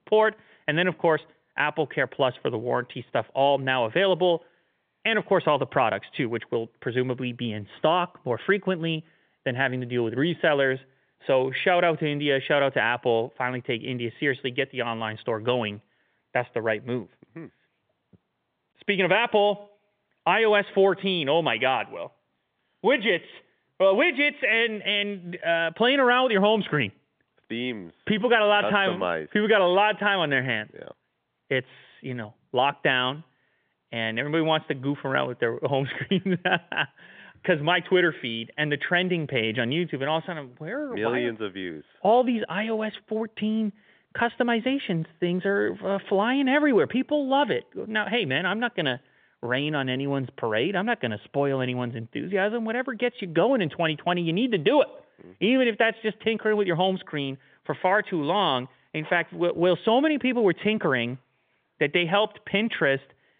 And then of course, Apple Care Plus for the warranty stuff, all now available. And of course, all the products too, which will presumably be in stock more frequently than having to deal with resellers. So shout out to India, shout out to Apple. Finally take India seriously. Get the online store going. That's the right move. Mm-hmm. Speaking of Apple, iOS 14. Oh my God, Will. Widgets. Well, widgets and and uh, playing around with your home screen. Themes. People got a lot customized. of time. People got a lot of time on their hands. Yeah. It's, you know, locked down. And everybody wants to goof around with their home screens. because my Twitter feed and the trending page on YouTube, and all of a sudden, where Millions are, of views. All these iOS 14 customizations things are flying everywhere people love it now hey man i'm not going to rain on anyone's parade i'm not going to spoil anyone's enthusiasm whatever gets you going in 2020 you need to do it mm-hmm. even if that's just tinkering with your home screen for far too long in fact well so many people were tinkering that they helped pinterest